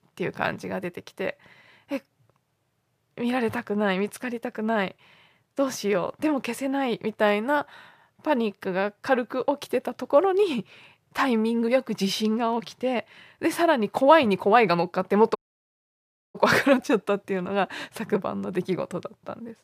てててう感じが出てきて見られたくない、見つかりたくない。どうしよう。でも消せないみたいなパニックが軽く起きてたところにタイミングよく地震が起きて、でさらに怖いに怖いが乗っかってもっと怖くなっちゃったっていうのが昨晩の出来事だったんで